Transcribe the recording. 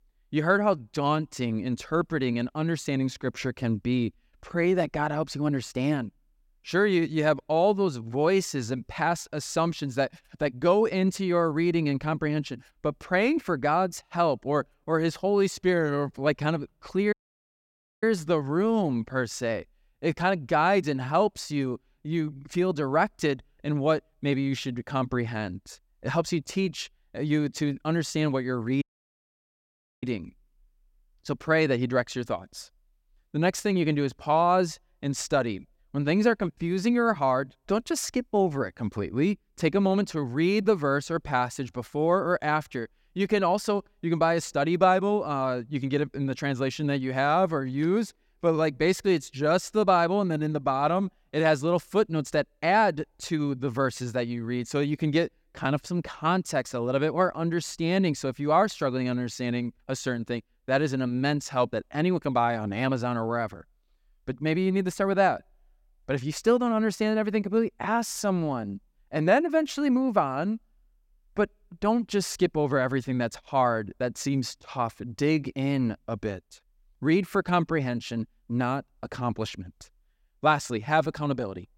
you heard how daunting interpreting and understanding scripture can be. Pray that God helps you understand. Sure you you have all those voices and past assumptions that that go into your reading and comprehension, but praying for God's help or or his holy spirit or like kind of clears the room per se. It kind of guides and helps you you feel directed in what maybe you should comprehend. It helps you teach you to understand what you're reading so pray that he directs your thoughts the next thing you can do is pause and study when things are confusing or hard don't just skip over it completely take a moment to read the verse or passage before or after you can also you can buy a study bible uh, you can get it in the translation that you have or use but like basically it's just the bible and then in the bottom it has little footnotes that add to the verses that you read so you can get kind of some context a little bit more understanding so if you are struggling understanding a certain thing that is an immense help that anyone can buy on amazon or wherever but maybe you need to start with that but if you still don't understand everything completely ask someone and then eventually move on but don't just skip over everything that's hard that seems tough dig in a bit read for comprehension not accomplishment lastly have accountability